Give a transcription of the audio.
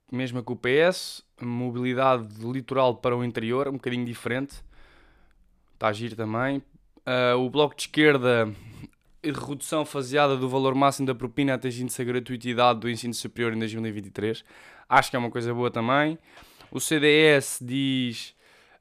mesma que o PS mobilidade do litoral para o interior um bocadinho diferente Está a agir também. Uh, o bloco de esquerda, redução faseada do valor máximo da propina, atingindo-se a gratuidade do ensino superior em 2023. Acho que é uma coisa boa também. O CDS diz uh,